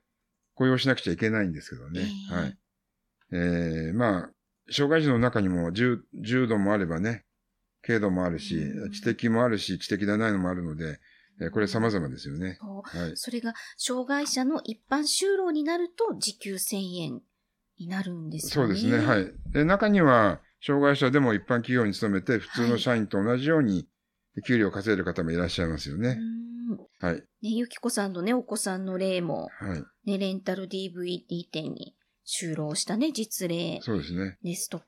雇用しななくちゃいけないけけんですけど、ねはいえー、まあ、障害児の中にも重度もあればね、軽度もあるし、うん、知的もあるし、知的じゃないのもあるので、うん、これ様々ですよねそ,、はい、それが障害者の一般就労になると、時給1000円になるんですよ、ね、そうですね、はいで、中には障害者でも一般企業に勤めて、普通の社員と同じように給料を稼いでる方もいらっしゃいますよね。はいうんはいね、ゆき子さんの、ね、お子さんの例も、はいね、レンタル DVD 店に就労した、ね、実例ですとかす、ね